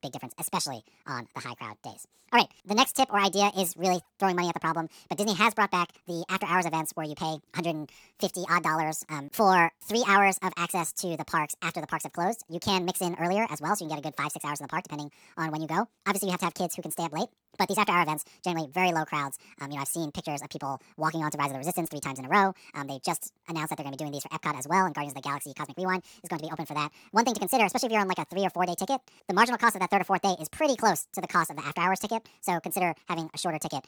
big difference, especially on the high crowd days. All right, the next tip or idea is really throwing money at the problem but disney has brought back the after hours events where you pay 150 odd dollars um, for three hours of access to the parks after the parks have closed you can mix in earlier as well so you can get a good five six hours in the park depending on when you go obviously you have to have kids who can stay up late but these after hour events generally very low crowds. Um, you know, I've seen pictures of people walking onto Rise of the Resistance three times in a row. Um, they just announced that they're going to be doing these for Epcot as well. And Guardians of the Galaxy Cosmic Rewind is going to be open for that. One thing to consider, especially if you're on like a three or four day ticket, the marginal cost of that third or fourth day is pretty close to the cost of the after hours ticket. So consider having a shorter ticket